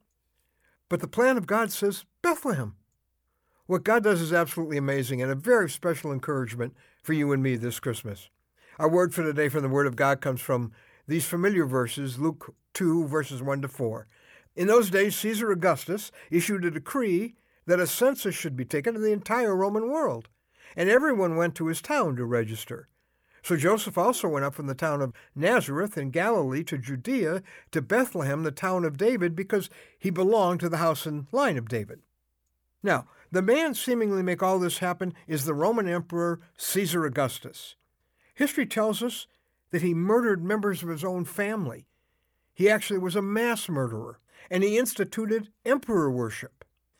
But the plan of God says Bethlehem. What God does is absolutely amazing and a very special encouragement for you and me this Christmas. Our word for today from the Word of God comes from these familiar verses, Luke. 2 verses 1 to 4. In those days, Caesar Augustus issued a decree that a census should be taken in the entire Roman world, and everyone went to his town to register. So Joseph also went up from the town of Nazareth in Galilee to Judea to Bethlehem, the town of David, because he belonged to the house and line of David. Now, the man seemingly make all this happen is the Roman Emperor Caesar Augustus. History tells us that he murdered members of his own family. He actually was a mass murderer, and he instituted emperor worship.